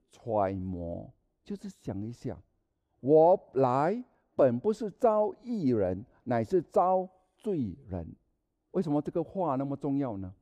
揣摩，就是想一想，我来本不是招义人，乃是招罪人。为什么这个话那么重要呢